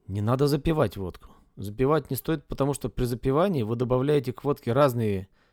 Не надо запивать водку. Запивать не стоит, потому что при запивании вы добавляете к водке разные